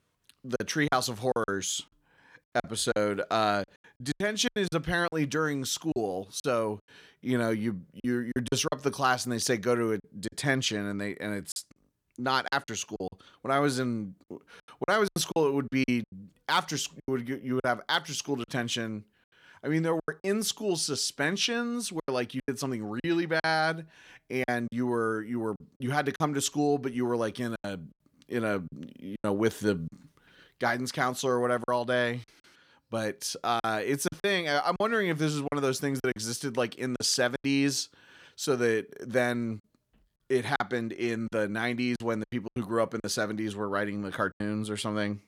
the Treehouse of Horrors episode. Uh detention is apparently during school, so you know you you you disrupt the class and they say go to a detention and they and it's not after school when i was in when i was in school it would be after sc- you would you would have after school detention i mean there were in school suspensions where like you did something really bad and you were you were you had to come to school but you were like in a in a you know with the guidance counselor or whatever all day but uh, it's a thing. I, I'm wondering if this is one of those things that existed like in the seventies so that then it happened in the nineties when the people who grew up in the seventies were writing the cartoons or something.